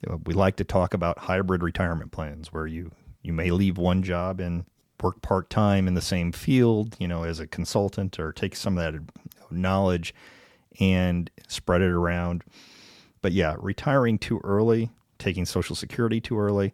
You know, we like to talk about hybrid retirement plans where you. You may leave one job and work part time in the same field, you know, as a consultant or take some of that knowledge and spread it around. But yeah, retiring too early, taking Social Security too early,